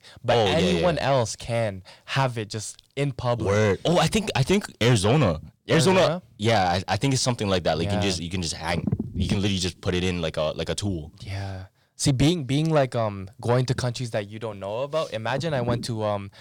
But oh, anyone yeah, yeah. else can have it just in public. Word. Oh, I think I think Arizona. Arizona, Arizona. yeah, I, I think it's something like that. Like yeah. you can just you can just hang you can literally just put it in like a like a tool. Yeah. See, being being like um going to countries that you don't know about. Imagine I went to